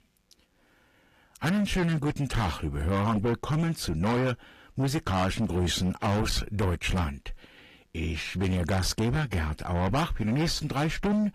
Einen schönen guten Tag, liebe Hörer, und willkommen zu neuen Musikalischen Grüßen aus Deutschland. Ich bin Ihr Gastgeber Gerd Auerbach für die nächsten drei Stunden